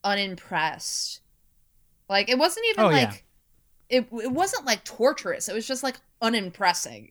unimpressed. Like it wasn't even oh, yeah. like, it, it wasn't like torturous. It was just like unimpressing